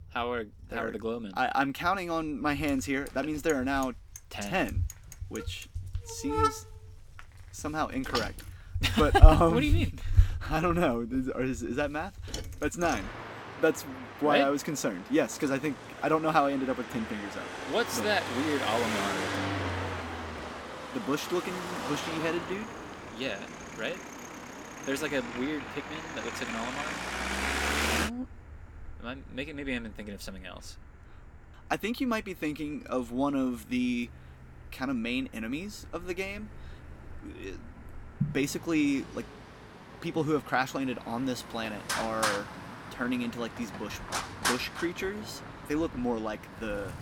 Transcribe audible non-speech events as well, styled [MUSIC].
how are how are the glow men? I, I'm counting on my hands here. That means there are now 10, ten which seems somehow incorrect. But um, [LAUGHS] What do you mean? I don't know. Is, or is, is that math? That's nine. That's why right? I was concerned. Yes, because I think I don't know how I ended up with ten fingers up. What's but. that weird olimar looking one? The bushed looking, bushy headed dude. Yeah. Right. There's like a weird Pikmin that looks like an Olimar? I don't. Am I making? Maybe I'm thinking of something else. I think you might be thinking of one of the kind of main enemies of the game. It, Basically, like people who have crash landed on this planet are turning into like these bush, bush creatures. They look more like the